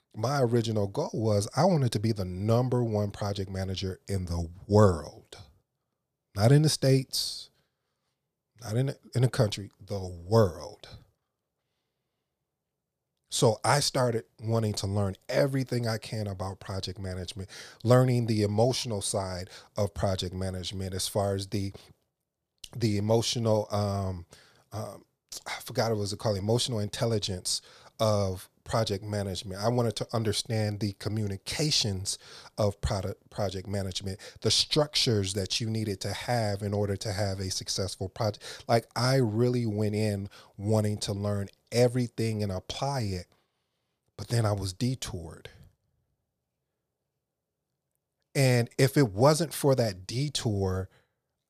my original goal was I wanted to be the number one project manager in the world, not in the states. Not in a, in a country, the world. So I started wanting to learn everything I can about project management, learning the emotional side of project management, as far as the the emotional. um, um I forgot what it was it called? Emotional intelligence of project management. I wanted to understand the communications of product project management, the structures that you needed to have in order to have a successful project. Like I really went in wanting to learn everything and apply it. But then I was detoured. And if it wasn't for that detour,